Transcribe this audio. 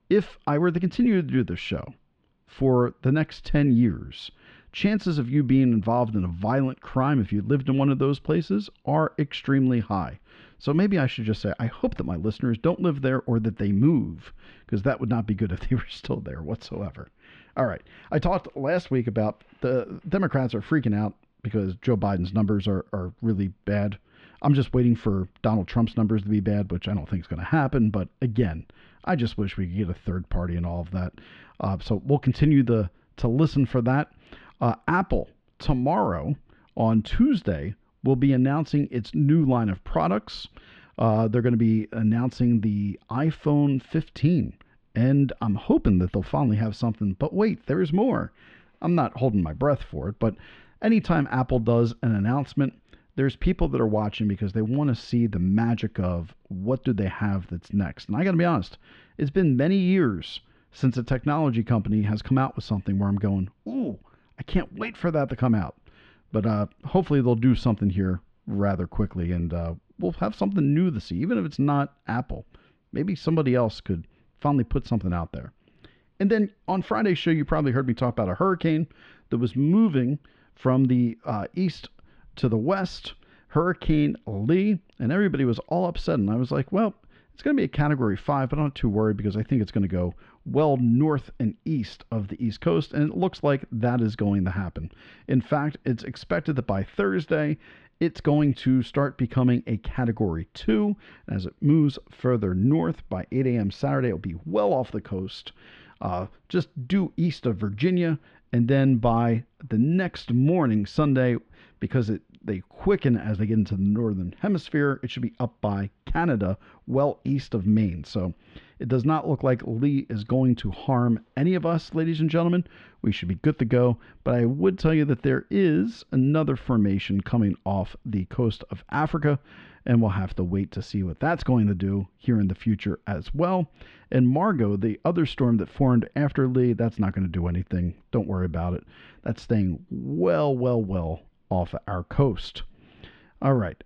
if I were to continue to do this show, for the next 10 years, chances of you being involved in a violent crime if you lived in one of those places are extremely high. So maybe I should just say, I hope that my listeners don't live there or that they move, because that would not be good if they were still there whatsoever. All right. I talked last week about the Democrats are freaking out because Joe Biden's numbers are, are really bad. I'm just waiting for Donald Trump's numbers to be bad, which I don't think is gonna happen. But again, I just wish we could get a third party and all of that. Uh, so we'll continue the to listen for that. Uh, Apple tomorrow on Tuesday will be announcing its new line of products. Uh, they're gonna be announcing the iPhone 15. And I'm hoping that they'll finally have something, but wait, there is more. I'm not holding my breath for it. but anytime Apple does an announcement, there's people that are watching because they want to see the magic of what do they have that's next. And I gotta be honest, it's been many years since a technology company has come out with something where I'm going, ooh, I can't wait for that to come out. But uh, hopefully they'll do something here rather quickly, and uh, we'll have something new to see, even if it's not Apple. Maybe somebody else could finally put something out there. And then on Friday's show, you probably heard me talk about a hurricane that was moving from the uh, east to the west hurricane lee and everybody was all upset and i was like well it's going to be a category five but i'm not too worried because i think it's going to go well north and east of the east coast and it looks like that is going to happen in fact it's expected that by thursday it's going to start becoming a category two as it moves further north by 8 a.m saturday it'll be well off the coast uh, just due east of virginia and then by the next morning sunday because it they quicken as they get into the northern hemisphere it should be up by canada well east of maine so it does not look like Lee is going to harm any of us, ladies and gentlemen. We should be good to go, but I would tell you that there is another formation coming off the coast of Africa and we'll have to wait to see what that's going to do here in the future as well. And Margo, the other storm that formed after Lee, that's not going to do anything. Don't worry about it. That's staying well, well, well off our coast. All right.